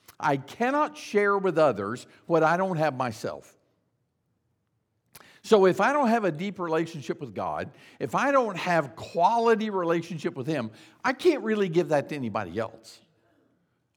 I cannot share with others what I don't have myself so if i don't have a deep relationship with god, if i don't have quality relationship with him, i can't really give that to anybody else.